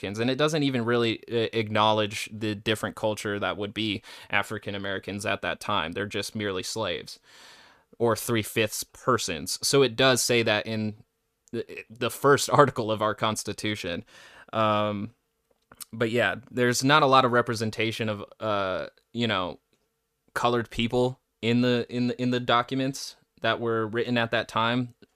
and it doesn't even really acknowledge the different culture that would be african americans at that time they're just merely slaves or three-fifths persons so it does say that in the first article of our constitution um, but yeah there's not a lot of representation of uh, you know colored people in the in the in the documents that were written at that time,